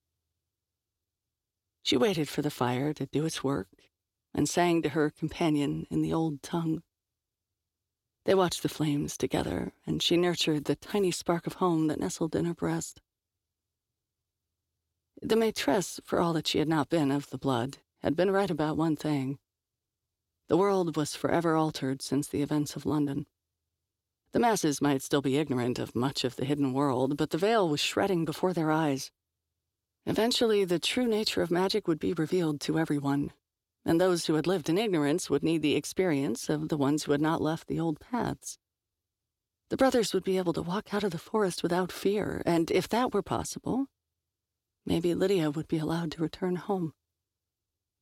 She waited for the fire to do its work. And sang to her companion in the old tongue. They watched the flames together, and she nurtured the tiny spark of home that nestled in her breast. The Maitress, for all that she had not been of the blood, had been right about one thing. The world was forever altered since the events of London. The masses might still be ignorant of much of the hidden world, but the veil was shredding before their eyes. Eventually, the true nature of magic would be revealed to everyone. And those who had lived in ignorance would need the experience of the ones who had not left the old paths. The brothers would be able to walk out of the forest without fear, and if that were possible, maybe Lydia would be allowed to return home.